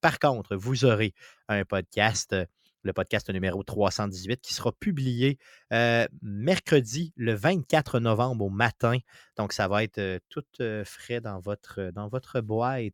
par contre, vous aurez un podcast. Le podcast numéro 318 qui sera publié euh, mercredi le 24 novembre au matin. Donc, ça va être euh, tout euh, frais dans votre, dans votre